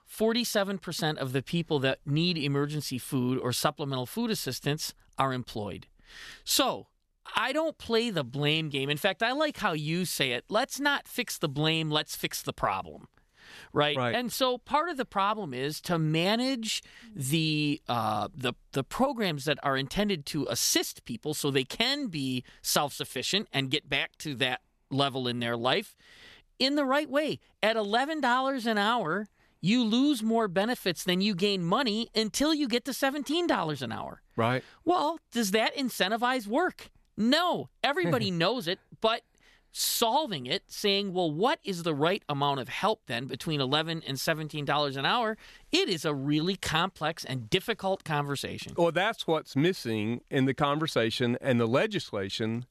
47% of the people that need emergency food or supplemental food assistance are employed. So, I don't play the blame game. In fact, I like how you say it. Let's not fix the blame, let's fix the problem. Right. right And so part of the problem is to manage the, uh, the the programs that are intended to assist people so they can be self-sufficient and get back to that level in their life in the right way at eleven dollars an hour, you lose more benefits than you gain money until you get to seventeen an hour right Well, does that incentivize work? No, everybody knows it, but solving it saying well what is the right amount of help then between eleven and seventeen dollars an hour it is a really complex and difficult conversation. well that's what's missing in the conversation and the legislation